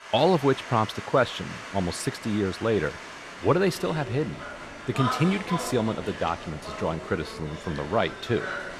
All of which prompts the question almost 60 years later what do they still have hidden? The continued concealment of the documents is drawing criticism from the right, too.